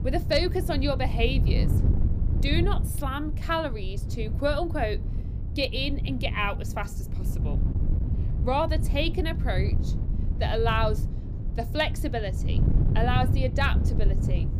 With a focus on your behaviors, do not slam calories to quote unquote get in and get out as fast as possible. Rather, take an approach that allows the flexibility, allows the adaptability,